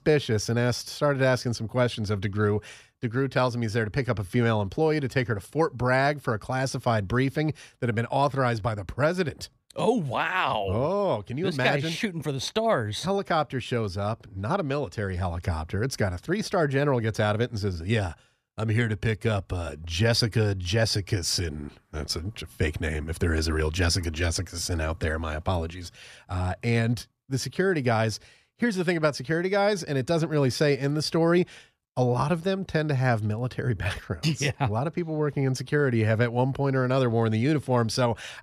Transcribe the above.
and asked started asking some questions of degru degru tells him he's there to pick up a female employee to take her to fort bragg for a classified briefing that had been authorized by the president oh wow oh can you this imagine guy shooting for the stars helicopter shows up not a military helicopter it's got a three-star general gets out of it and says yeah i'm here to pick up uh jessica jessicason that's a fake name if there is a real jessica jessicason out there my apologies uh and the security guys here's the thing about security guys and it doesn't really say in the story a lot of them tend to have military backgrounds. Yeah. A lot of people working in security have at one point or another worn the uniform. So